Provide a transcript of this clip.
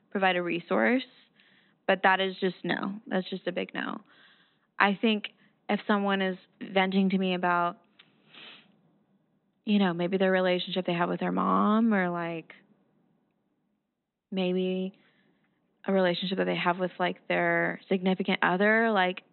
provide a resource. But that is just, no, that's just a big no. I think if someone is venting to me about, you know, maybe their relationship they have with their mom or like, maybe a relationship that they have with like their significant other like